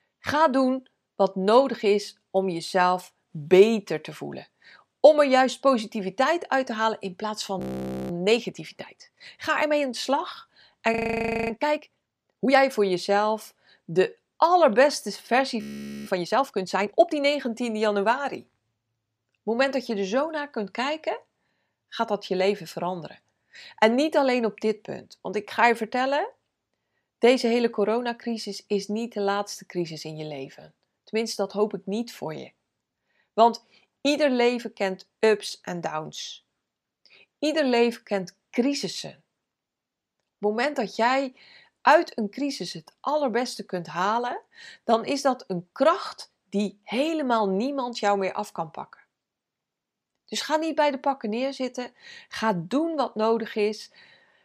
Ga doen wat nodig is. Om jezelf beter te voelen, om er juist positiviteit uit te halen in plaats van negativiteit. Ga ermee aan de slag en kijk hoe jij voor jezelf de allerbeste versie van jezelf kunt zijn op die 19 januari. Op het moment dat je er zo naar kunt kijken, gaat dat je leven veranderen. En niet alleen op dit punt, want ik ga je vertellen: deze hele coronacrisis is niet de laatste crisis in je leven. Tenminste, dat hoop ik niet voor je. Want ieder leven kent ups en downs. Ieder leven kent crisissen. Op het moment dat jij uit een crisis het allerbeste kunt halen, dan is dat een kracht die helemaal niemand jou meer af kan pakken. Dus ga niet bij de pakken neerzitten, ga doen wat nodig is,